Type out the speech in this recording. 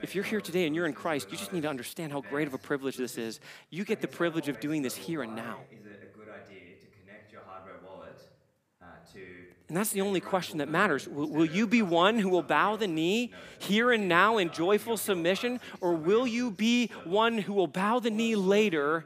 if you're here today and you're in Christ, you just need to understand how great of a privilege this is. You get the privilege of doing this here and now. And that's the only question that matters. Will, will you be one who will bow the knee here and now in joyful submission? Or will you be one who will bow the knee later?